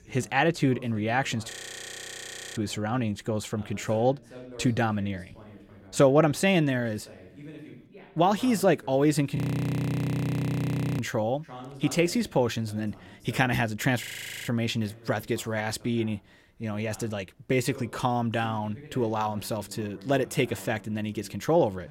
his attitude and reactions to his surroundings goes from controlled to domineering. So what I'm saying there is, while he's like always in control, he takes these potions and then he kind of has a transformation, his breath gets raspy, and he you know he has to like basically calm down to allow himself to let it take effect and then he gets control over